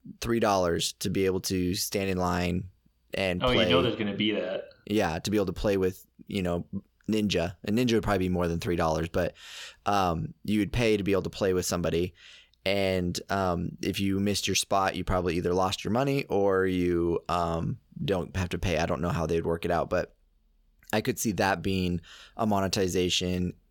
three dollars to be able to stand in line and Oh play. you know there's gonna be that. Yeah, to be able to play with, you know, ninja. And ninja would probably be more than three dollars, but um you would pay to be able to play with somebody and um if you missed your spot, you probably either lost your money or you um don't have to pay. I don't know how they would work it out. But I could see that being a monetization